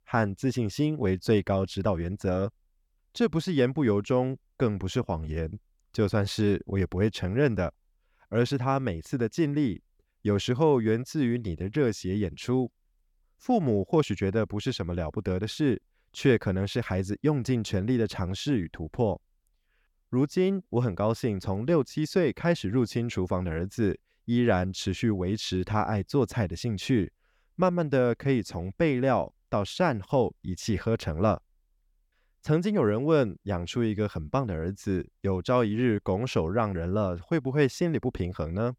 和自信心为最高指导原则。这不是言不由衷，更不是谎言，就算是我也不会承认的，而是他每次的尽力，有时候源自于你的热血演出。父母或许觉得不是什么了不得的事，却可能是孩子用尽全力的尝试与突破。如今我很高兴，从六七岁开始入侵厨房的儿子，依然持续维持他爱做菜的兴趣，慢慢的可以从备料到善后一气呵成了。曾经有人问，养出一个很棒的儿子，有朝一日拱手让人了，会不会心里不平衡呢